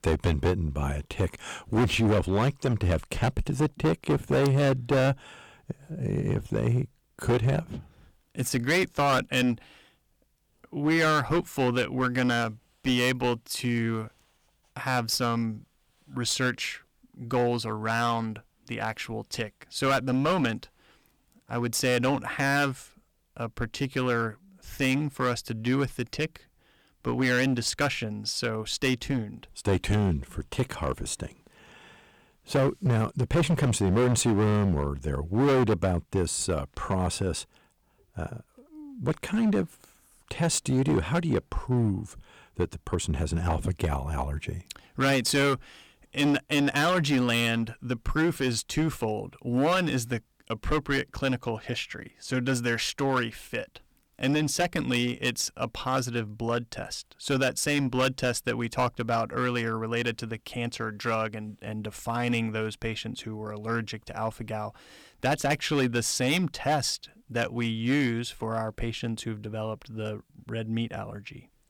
they've been bitten by a tick would you have liked them to have kept the tick if they had uh, if they could have it's a great thought and we are hopeful that we're going to be able to have some research goals around the actual tick so at the moment i would say i don't have a particular Thing for us to do with the tick, but we are in discussions, so stay tuned. Stay tuned for tick harvesting. So now the patient comes to the emergency room, or they're worried about this uh, process. Uh, what kind of test do you do? How do you prove that the person has an alpha-gal allergy? Right. So in in allergy land, the proof is twofold. One is the appropriate clinical history. So does their story fit? And then secondly, it's a positive blood test. So that same blood test that we talked about earlier related to the cancer drug and, and defining those patients who were allergic to alpha-gal, that's actually the same test that we use for our patients who've developed the red meat allergy.